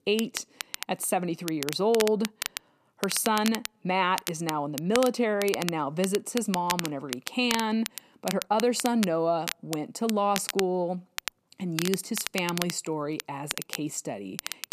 at 73 years old. Her son, Matt, is now in the military and now visits his mom whenever he can, but her other son, Noah, went to law school and used his family story as a case study.